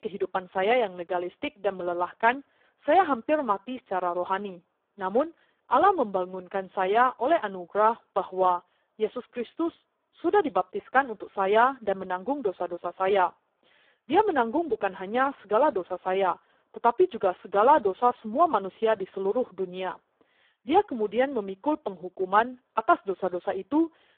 kehidupan saya yang legalistik dan melelahkan, saya hampir mati secara rohani. Namun, Allah membangunkan saya oleh anugerah bahwa Yesus Kristus sudah dibaptiskan untuk saya dan menanggung dosa-dosa saya. Dia menanggung bukan hanya segala dosa saya, tetapi juga segala dosa semua manusia di seluruh dunia. Dia kemudian memikul penghukuman atas dosa-dosa itu